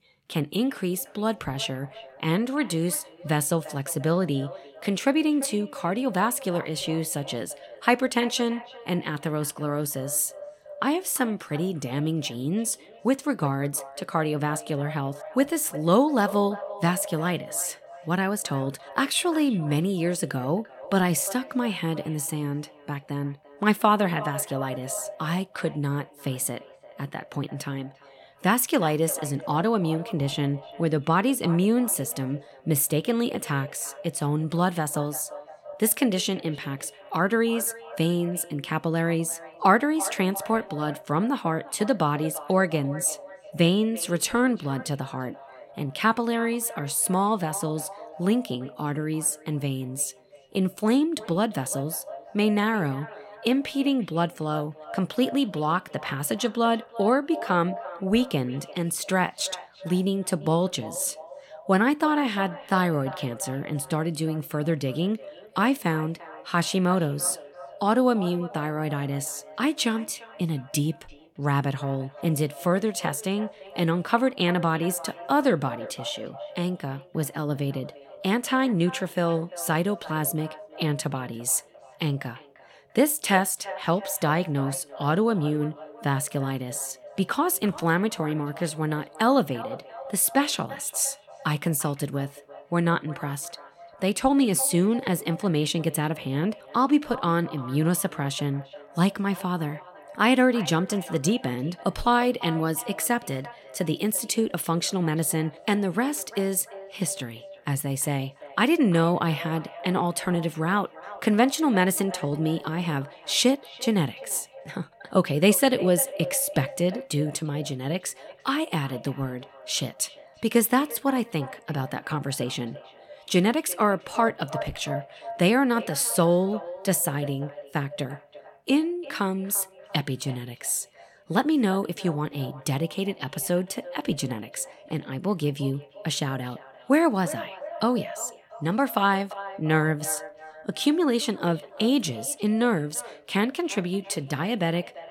can increase blood pressure and reduce vessel flexibility, contributing to cardiovascular issues such as hypertension and atherosclerosis. I have some pretty damning genes with regards to cardiovascular health with this low level vasculitis, what I was told actually many years ago, but I stuck my head in the sand back then. My father had vasculitis. I could not face it at that point in time. Vasculitis is an autoimmune condition where the body's immune system mistakenly attacks its own blood vessels. This condition impacts arteries, veins, and capillaries. Arteries transport blood from the heart to the body's organs. Veins return blood to the heart, and capillaries are small vessels linking arteries and veins. Inflamed blood vessels may narrow, impeding blood flow, completely block the passage of blood, or become Weakened and stretched, leading to bulges. When I thought I had thyroid cancer and started doing further digging, I found Hashimoto's autoimmune thyroiditis. I jumped in a deep rabbit hole and did further testing and uncovered antibodies to other body tissue. ANCA was elevated. Anti neutrophil cytoplasmic antibodies. ANCA. This test helps diagnose autoimmune vasculitis. Because inflammatory markers were not elevated, the specialists I consulted with were not impressed. They told me as soon as inflammation gets out of hand, I'll be put on immunosuppression, like my father. I had already jumped into the deep end, applied, and was accepted to the Institute of Functional Medicine, and the rest is history, as they say. I didn't know I had an alternative route. Conventional medicine told me I have shit genetics. Okay, they said it was expected due to my genetics. I added the word shit because that's what I think about that conversation. Genetics are a part of the picture, they are not the sole deciding factor. In comes epigenetics. Let me know if you want a dedicated episode to epigenetics, and I will give you a shout out. Where was I? Oh, yes, number five, nerves. Accumulation of ages in nerves can contribute to diabetic